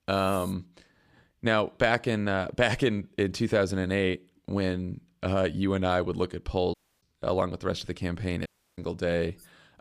Um, now back in uh, back in, in 2008, when uh, you and I would look at polls along with the rest of the campaign single day,